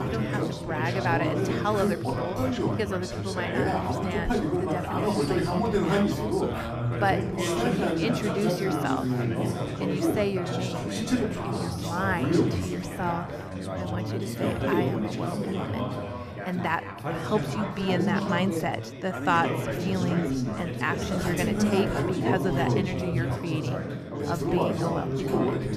You don't have to brag about it and tell other people because other people might not understand the definition like you do now. But when you introduce yourself and you say your name in your mind to yourself, I want you to say I am a wealthy woman. And that helps you be in that mindset, the thoughts, feelings, and actions you're going to take because of that energy you're creating of being a wealthy woman